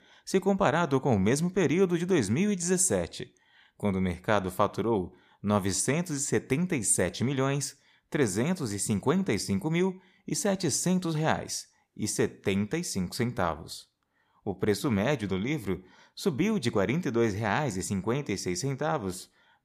Se comparado com o mesmo período de 2017, quando o mercado faturou R$ 977.355.700,75. O preço médio do livro subiu de R$ 42,56 reais